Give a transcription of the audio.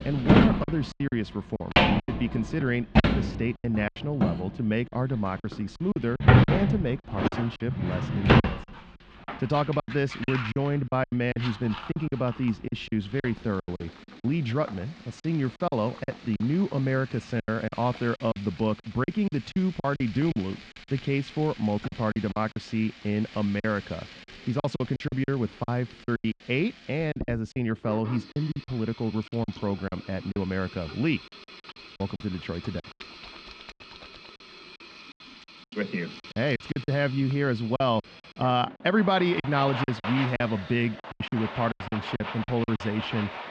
And what are other serious reforms we should be considering at the state and national level to make our democracy smoother and to make partisanship less intense? to talk about this we're joined by a man who's been thinking about these issues very thoroughly lee drutman a senior fellow at the new america center and author of the book breaking the two-party doom loop the case for multiparty democracy in america he's also a contributor with 538 and as a senior fellow he's in the political reform program at new america lee welcome to detroit today with you. Hey, it's good to have you here as well. Uh, everybody acknowledges we have a big issue with partisanship and polarization